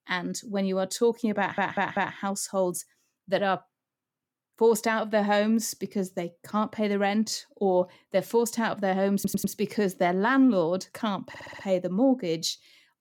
And when you are talking about households that are forced out of their homes because they can't pay the rent or they're forced out of their homes because their landlord can't pay the mortgage